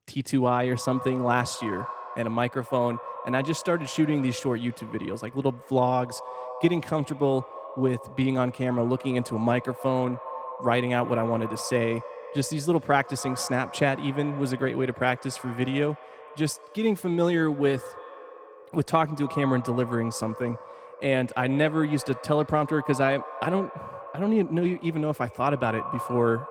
T2I or something last year? and a microphone. And I just started shooting these short YouTube videos, like little vlogs, getting comfortable with being on camera, looking into a microphone, writing out what I wanted to say just these little practicing snapchat even was a great way to practice for video just getting familiar with with talking to a camera and delivering something and i never used a teleprompter cuz I, I don't i don't even know even know if i thought about it before